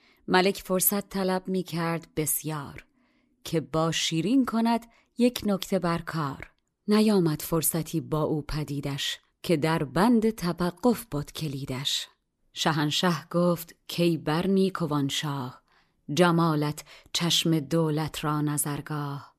ملک فرصت طلب می کرد بسیار که با شیرین کند یک نکته بر کار نیامد فرصتی با او پدیدش که در بند توقف بود کلیدش شهنشه گفت کی بر نیکوان شاه جمالت چشم دولت را نظرگاه